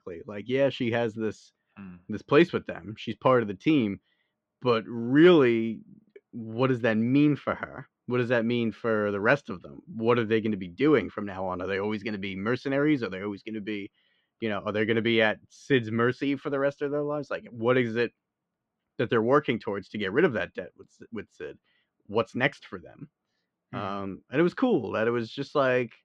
Like, yeah, she has this mm. this place with them. She's part of the team, but really, what does that mean for her? What does that mean for the rest of them? What are they going to be doing from now on? Are they always going to be mercenaries? Are they always going to be, you know, are they going to be at Sid's mercy for the rest of their lives? Like, what is it that they're working towards to get rid of that debt with, with Sid? What's next for them? Um and it was cool that it was just like,